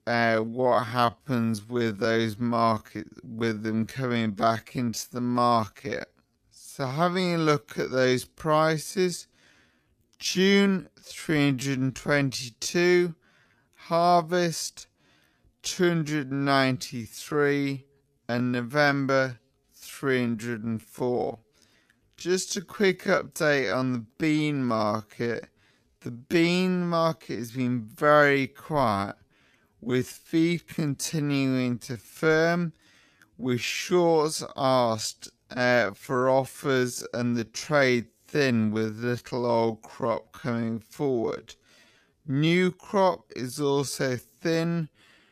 uh, what happens with those market with them coming back into the market. So having a look at those prices: June three hundred twenty-two, harvest two hundred ninety-three, and November three hundred four. Just a quick update on the bean market the bean market has been very quiet with feed continuing to firm with shorts asked uh, for offers and the trade thin with little old crop coming forward. New crop is also thin